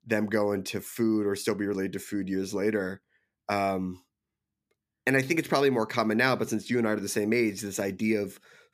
them go into food or still be related to food years later. Um, and I think it's probably more common now, but since you and I are the same age, this idea of